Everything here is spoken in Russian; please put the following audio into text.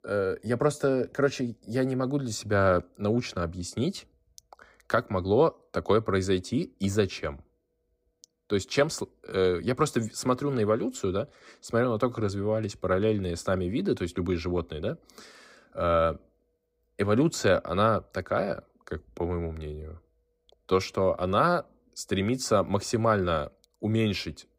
э, я просто, короче, я не могу для себя научно объяснить как могло такое произойти и зачем. То есть, чем, э, я просто смотрю на эволюцию, да, смотрю на то, как развивались параллельные с нами виды, то есть любые животные. Да. Э, эволюция, она такая, как по моему мнению, то, что она стремится максимально уменьшить